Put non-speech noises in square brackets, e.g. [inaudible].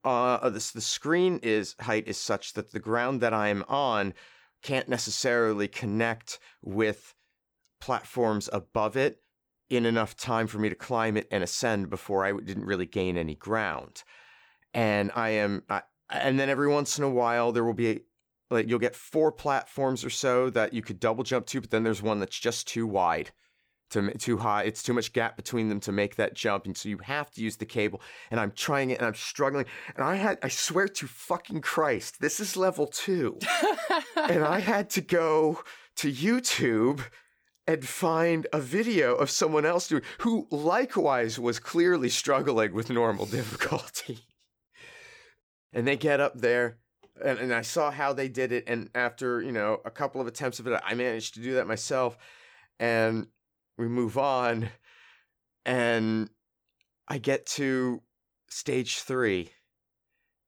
uh, this, the screen is height is such that the ground that I'm on can't necessarily connect with platforms above it. In enough time for me to climb it and ascend before I didn't really gain any ground. And I am, I, and then every once in a while, there will be a, like, you'll get four platforms or so that you could double jump to, but then there's one that's just too wide, to, too high. It's too much gap between them to make that jump. And so you have to use the cable. And I'm trying it and I'm struggling. And I had, I swear to fucking Christ, this is level two. [laughs] and I had to go to YouTube. And find a video of someone else doing it, who likewise was clearly struggling with normal difficulty. [laughs] and they get up there, and, and I saw how they did it, and after, you know, a couple of attempts of it, I managed to do that myself. And we move on. And I get to stage three.